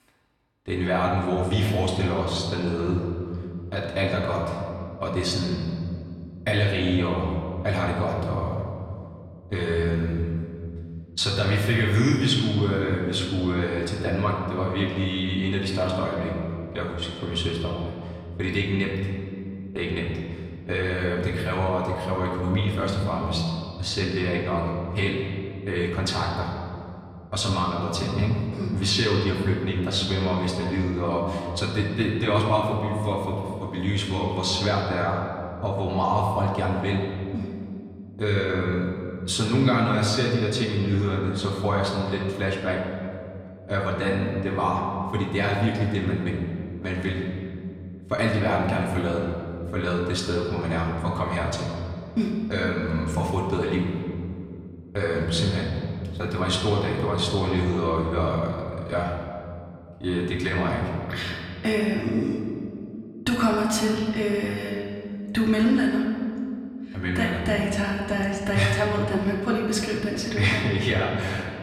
Det er en verden, hvor vi forestiller os dernede, at alt er godt, og det er sådan alle rige. Og alle har det godt, og øh, så da vi fik at vide, at vi skulle, øh, vi skulle øh, til Danmark, det var virkelig en af de største øjeblikke, kan jeg huske, for min søster og mig. Fordi det er ikke nemt. Det er ikke nemt. Øh, det kræver det kræver økonomi først og fremmest, og selv det er ikke nok held, øh, kontakter, og så mange andre ting, ikke? Mm. Vi ser jo de her flygtninge, der svømmer og mister livet, og, så det, det, det er også bare forbi, for, for, for, for at belyse, hvor, hvor svært det er, og hvor meget folk gerne vil, Øhm, så nogle gange, når jeg ser de der ting i nyhederne Så får jeg sådan lidt flashback Af hvordan det var Fordi det er virkelig det, man vil Man vil for alt i verden gerne få lavet Det sted, hvor man er For at komme hertil mm. øhm, For at få et bedre liv øhm, Simpelthen Så det var en stor dag, det var en stor nyhed og vi var, Ja, yeah, det glemmer jeg ikke øhm, Du kommer til øh, Du er mellemlander da jeg tager, tager mod Danmark. Prøv lige at beskrive den situation. ja,